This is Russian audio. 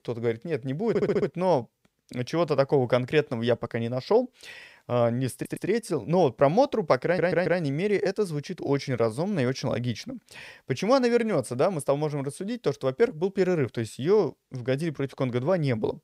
говорит, нет, не будет, но чего-то такого конкретного я пока не нашел, э, не встретил. Но вот про Мотору, по крайней мере, это звучит очень разумно и очень логично. Почему она вернется, да, мы с тобой можем рассудить, то, что, во-первых, был перерыв, то есть ее в годили против Конга 2 не было,